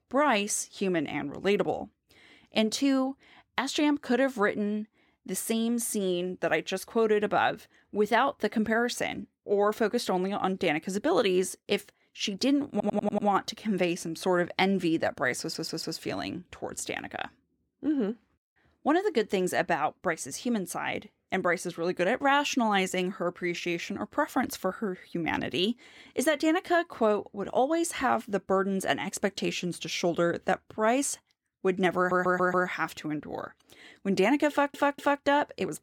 Bryce human and relatable. And two, astram could have written the same scene that I just quoted above without the comparison. Or focused only on Danica's abilities if she didn't want to convey some sort of envy that Bryce was feeling towards Danica. Mm-hmm. One of the good things about Bryce's human side, and Bryce is really good at rationalizing her appreciation or preference for her humanity, is that Danica, quote, would always have the burdens and expectations to shoulder that Bryce would never have to endure. When Danica fucked up, it was